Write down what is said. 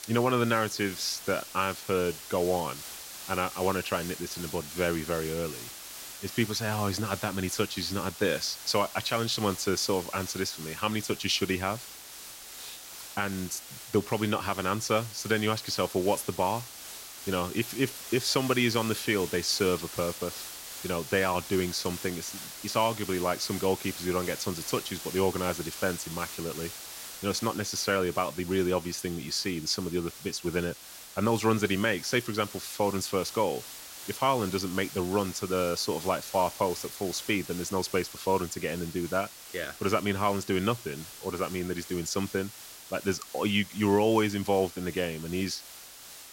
you know, one of the narratives that I've heard go on, and I, I want to try and nip this in the bud very, very early. Is people say, Oh, he's not had that many touches, he's not had this. So, I, I challenge someone to sort of answer this for me How many touches should he have? And they'll probably not have an answer. So, then you ask yourself, Well, what's the bar? You know, if if, if somebody is on the field, they serve a purpose, you know, they are doing something. It's, it's arguably like some goalkeepers who don't get tons of touches, but they organize the defense immaculately. You know, it's not necessarily about the really obvious thing that you see, there's some of the other bits within it. And those runs that he makes, say, for example, Foden's first goal. If Haaland doesn't make the run to the sort of like far post at full speed, then there's no space for Foden to get in and do that. Yeah, but does that mean Haaland's doing nothing, or does that mean that he's doing something? Like, there's you, you're always involved in the game, and he's